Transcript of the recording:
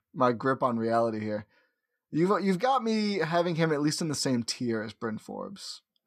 my grip on reality here. You've you've got me having him at least in the same tier as Bryn Forbes